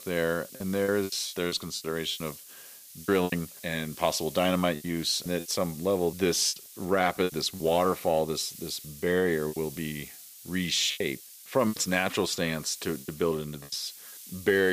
there. And there's, there's consideration of drilling and possible dynamite use and at some level this rapid this waterfall this this barrier will be reshaped from its natural stance to to build into this